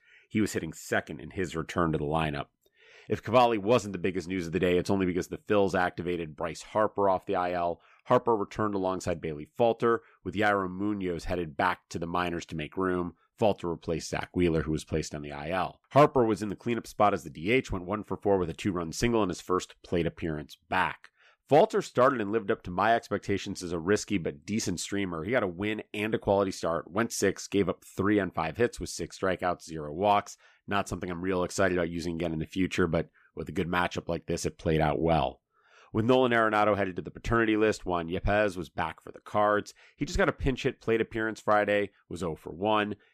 He was hitting second in his return to the lineup. If Cavalli wasn't the biggest news of the day, it's only because the Phils activated Bryce Harper off the IL. Harper returned alongside Bailey Falter, with Yairo Munoz headed back to the minors to make room. Falter replaced Zach Wheeler, who was placed on the IL. Harper was in the cleanup spot as the DH went 1-for-4 with a two-run single in his first plate appearance back. Falter started and lived up to my expectations as a risky but decent streamer. He got a win and a quality start, went six, gave up three on five hits with six strikeouts, zero walks. Not something I'm real excited about using again in the future, but with a good matchup like this, it played out well. With Nolan Arenado headed to the paternity list, Juan Yepes was back for the cards. He just got a pinch hit plate appearance Friday, was 0 for 1.